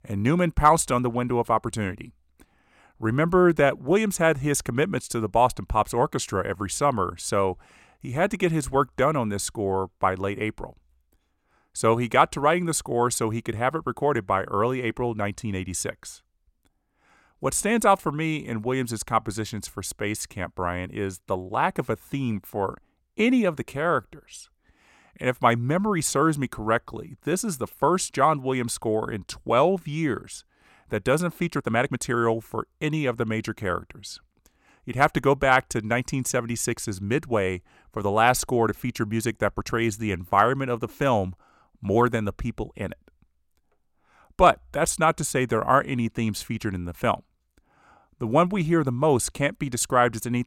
and Newman pounced on the window of opportunity remember that williams had his commitments to the boston pops orchestra every summer so he had to get his work done on this score by late april so he got to writing the score so he could have it recorded by early april nineteen eighty six. what stands out for me in williams's compositions for space camp brian is the lack of a theme for any of the characters and if my memory serves me correctly this is the first john williams score in twelve years. That doesn't feature thematic material for any of the major characters. You'd have to go back to 1976's Midway for the last score to feature music that portrays the environment of the film more than the people in it. But that's not to say there aren't any themes featured in the film. The one we hear the most can't be described as